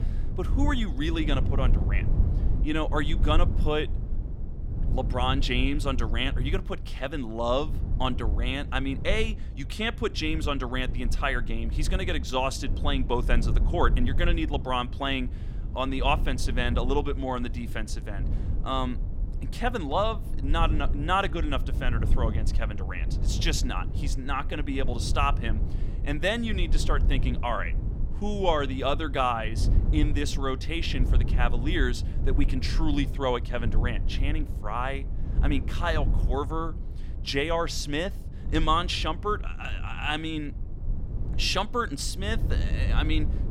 but who are you really going to put on Durant? You know, are you going to put LeBron James on Durant? Are you going to put Kevin Love on Durant, I mean, a you can't put James on Durant the entire game. He's going to get exhausted playing both ends of the court, and you're going to need LeBron playing on the offensive end a little bit more on the defensive end. Um, and Kevin Love not enough, not a good enough defender to throw against Kevin Durant. It's just not. He's not going to be able to stop him. And then you need to start thinking. All right, who are the other guys in this rotation for the Cavaliers that we can truly throw at Kevin Durant? Channing Fry. I mean, Kyle Corver j.r. smith iman Shumpert, I, I mean Shumpert and smith i mean